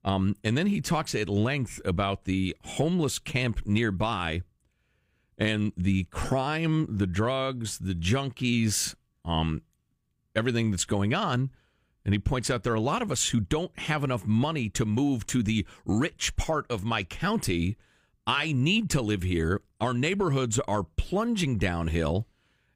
Um, and then he talks at length about the homeless camp nearby and the crime, the drugs, the junkies, um, everything that's going on. And he points out there are a lot of us who don't have enough money to move to the rich part of my county. I need to live here. Our neighborhoods are plunging downhill,